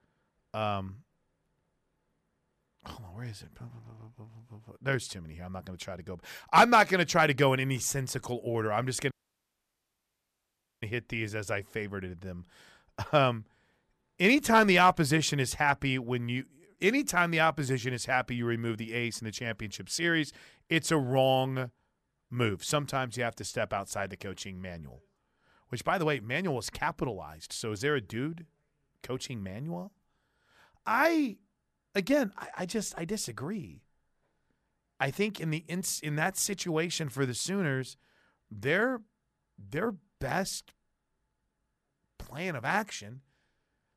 Um, hold on where is it there's too many here i'm not going to try to go i'm not going to try to go in any sensical order i'm just going to hit these as i favorited them um, anytime the opposition is happy when you anytime the opposition is happy you remove the ace in the championship series it's a wrong move sometimes you have to step outside the coaching manual which by the way manual is capitalized so is there a dude coaching manual i again i, I just i disagree I think in the in that situation for the Sooners, their their best plan of action